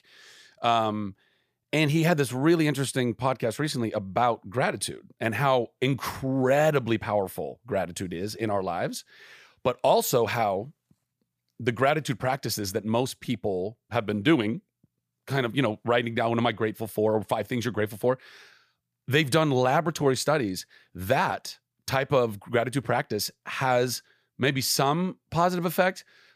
Um, and he had this really interesting podcast recently about gratitude and how incredibly powerful gratitude is in our lives, but also how the gratitude practices that most people have been doing, kind of, you know, writing down what am I grateful for or five things you're grateful for, they've done laboratory studies. That type of gratitude practice has maybe some positive effect,